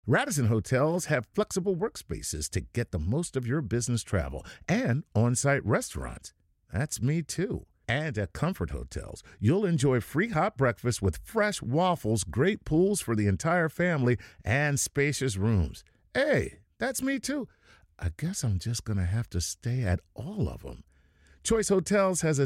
Radisson Hotels have flexible workspaces to get the most of your business travel and on-site restaurants. That's me too. And at Comfort Hotels, you'll enjoy free hot breakfast with fresh waffles, great pools for the entire family, and spacious rooms. Hey, that's me too! I guess I'm just gonna have to stay at all of them. Choice Hotels has